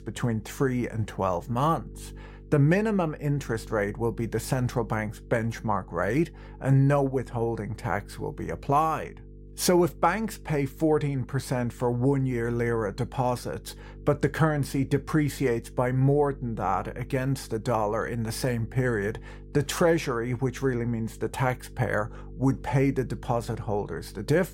between three and 12 months. The minimum interest rate will be the central bank's benchmark rate, and no withholding tax will be applied. So, if banks pay 14% for one year lira deposits, but the currency depreciates by more than that against the dollar in the same period, the treasury, which really means the taxpayer, would pay the deposit holders the